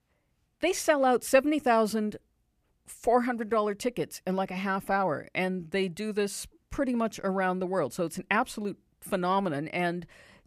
They sell out seventy thousand four hundred dollar tickets in like a half hour, and they do this pretty much around the world. So it's an absolute phenomenon. And